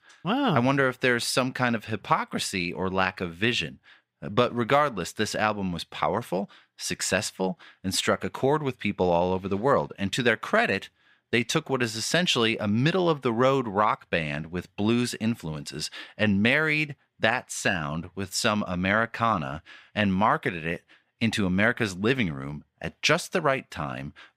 Wow. I wonder if there's some kind of hypocrisy or lack of vision. But regardless, this album was powerful, successful, and struck a chord with people all over the world. And to their credit, they took what is essentially a middle of the road rock band with blues influences and married. That sound with some Americana and marketed it into America's living room at just the right time,